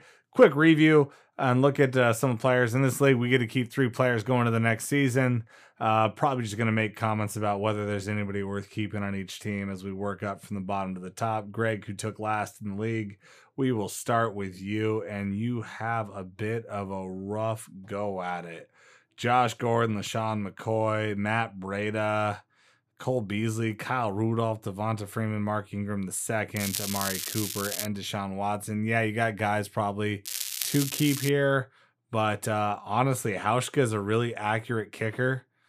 quick review and look at uh, some players in this league. We get to keep three players going to the next season. Uh, probably just going to make comments about whether there's anybody worth keeping on each team as we work up from the bottom to the top. Greg, who took last in the league, we will start with you. And you have a bit of a rough go at it. Josh Gordon, LaShawn McCoy, Matt Breda. Cole Beasley, Kyle Rudolph, Devonta Freeman, Mark Ingram second, Amari Cooper, and Deshaun Watson. Yeah, you got guys probably to keep here, but uh, honestly, Hauschka is a really accurate kicker.